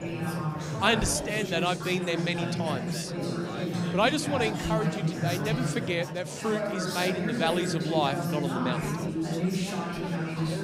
I understand that I've been there many times. But I just want to encourage you today never forget that fruit is made in the valleys of life, not on the mountaintops.